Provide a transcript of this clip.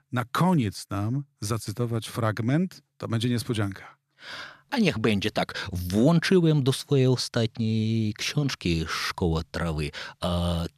na koniec nam zacytować fragment. To będzie niespodzianka. A niech będzie tak. Włączyłem do swojej ostatniej książki Szkoła Trawy